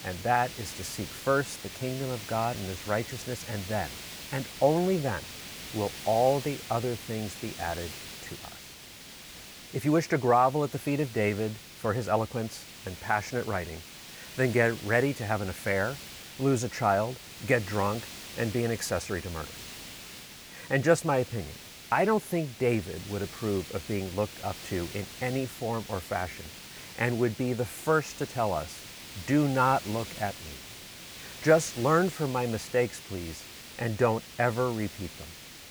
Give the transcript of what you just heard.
and that is to seek first the kingdom of God and his righteousness, and then, and only then, will all the other things be added to us. If you wish to grovel at the feet of David for his eloquence and passionate writing, then get ready to have an affair, lose a child, get drunk, and be an accessory to murder. And just my opinion. I don't think David would approve of being looked up to in any form or fashion and would be the first to tell us, do not look at me. Just learn from my mistakes, please, and don't ever repeat them.